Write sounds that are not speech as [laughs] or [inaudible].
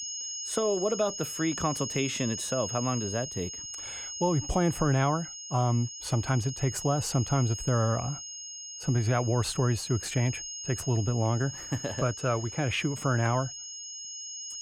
so what about the free consultation itself how long does that take well we plan for an hour um, sometimes it takes less sometimes if there are uh, Somebody's got war stories to exchange. Takes a little bit longer, [laughs] but uh, we kind of shoot for an hour,